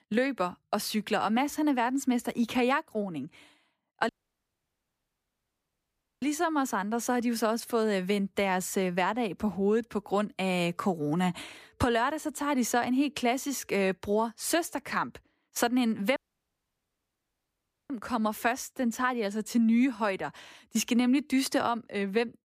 løber og cykler. Og Mads han er verdensmester i kajakroning. Og ligesom os andre så har de jo så også fået uh, vendt deres uh, hverdag på hovedet på grund af Corona. På lørdag så tager de så en helt klassisk uh, bror-søsterkamp, sådan en hvem kommer først. Den tager de altså til nye højder. De skal nemlig dyste om uh, hvem